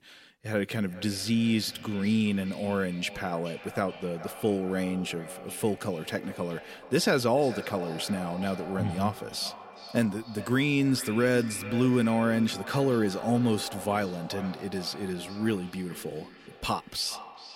it had a kind of diseased green and orange palette without the, the full range of, of full color technicolor this has all the colors now now that we're mm-hmm. in the office and the, the greens, the reds, blue, and orange, the color is almost violent, and it is, it is really beautiful. It pops